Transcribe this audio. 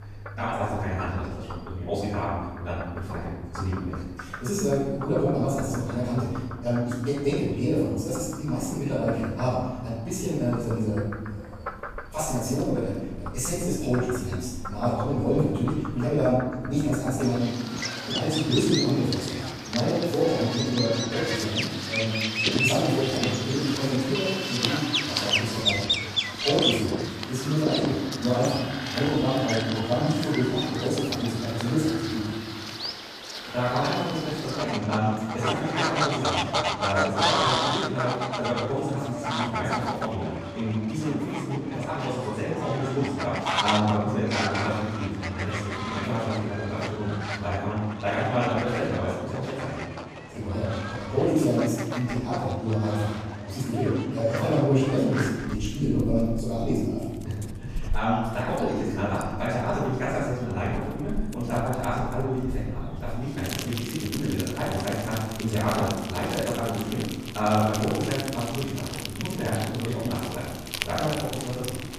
damals, als es noch keiner kannte, hatte ich das schon irgendwie ausgegraben und dann in Franken zum Leben erweckt. Das ist äh, ein guter Punkt damals, als es noch keiner kannte. Ähm, ich ge- denke und gehe davon aus, dass es die meisten mittlerweile kennen, aber ein bisschen äh, dieser, dieser äh, Faszination oder der äh, Essenz des Poetry Slams nahe kommen wollen wir natürlich. Und ich habe mir da einen nicht ganz ernst gemeinten geradezu böswilligen Angriff ausgedacht. Meine Vorurteile gegenüber Poetry Slam, ähm, meine gesammelten Vorurteile, mit denen ich dich konfrontiere und du darfst deine Kunst verteidigen. Poetry Slam ist wie Literatur, nur einfacher, weil, im Programm, weil ein Programm nicht so durchdacht und ausgefeilt, so perfektioniert sein muss wie ein Buch. Da kann man gar nicht mal so groß widersprechen. Ähm, es ist natürlich einfacher, kurze Sachen zu schreiben. Äh, es ist aber auch teilweise schwierig innerhalb, also beim Fotoshooting hast du diese sieben Minuten, bei Meisterschaften oft noch weniger. In diesen fünf bis sieben Minuten etwas abgeschlossenes zu erzählen, ist auch eine gewisse Kunst. Ja, ähm, aber prinzipiell klar, in einem Roman da stricke ich ewig und einen Text, wenn ich einen guten Einfall habe, schreibe ich den halt auch in drei vier Stunden runter. Von daher kann man da gar nicht mal äh, widersprechen. Aber es muss ja auch nicht schlecht sein, deswegen. Es geht noch weiter. Po- äh, Poetry Slam ist wie Theater nur einfacher. Du siehst, wo ich hin will. Äh, weil man nur sprechen muss, nicht spielen und weil man sogar ablesen darf. ähm, da konnte ich jetzt knallhart. Beim Theater bin ich ganz, ganz selten alleine auf der Bühne und ich darf beim Theater mit allen möglichen Effekten arbeiten. Ich darf Licht einsetzen, Requisiten, Bühnenbilder, Verkleidungen. Das heißt, ich kann im Theater leichter etwas anderes spielen. Uh, beim Poetry Slam habe ich nur die Sprache und die muss ich beherrschen, um wirklich auch die Massen zu erreichen. Und da gehört dann auch ein bisschen was dazu.